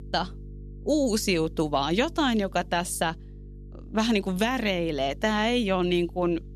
uusiutuvaa, jotain, joka tässä vähän niin kuin väreilee. Tämä ei ole niin kuin